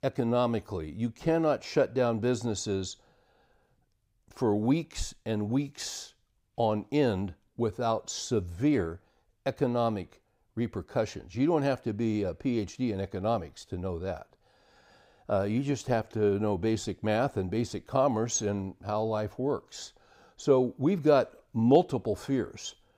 economically, you cannot shut down businesses. For weeks and weeks on end without severe economic repercussions. You don't have to be a PhD in economics to know that. Uh, you just have to know basic math and basic commerce and how life works. So we've got multiple fears.